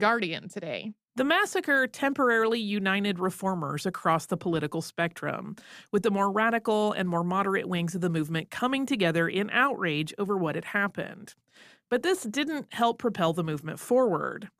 Guardian today. The massacre temporarily united reformers across the political spectrum, with the more radical and more moderate wings of the movement coming together in outrage over what had happened. But this didn't help propel the movement forward.